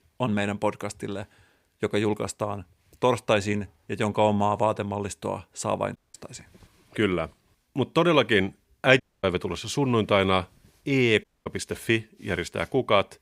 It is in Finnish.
on meidän podcastille, joka julkaistaan torstaisin ja jonka omaa vaatemallistoa saa vain torstaisin. Kyllä. Mutta todellakin äitienpäivä tulossa sunnuntaina, eekukka.fi järjestää kukat.